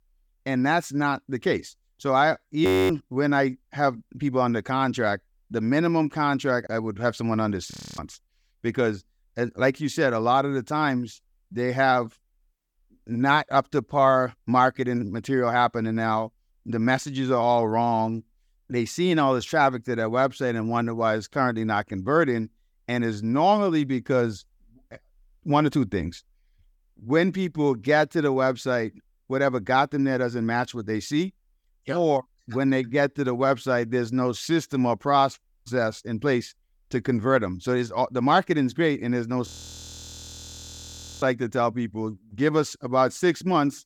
and that's not the case. So I even when I have people on the contract. The minimum contract, I would have someone under six months because like you said, a lot of the times they have not up to par marketing material happening now. The messages are all wrong. They've seen all this traffic to their website and wonder why it's currently not converting and it's normally because one of two things. When people get to the website, whatever got them there doesn't match what they see or when they get to the website, there's no system or process in place to convert them. So there's all, the marketing is great and there's no like to tell people, give us about six months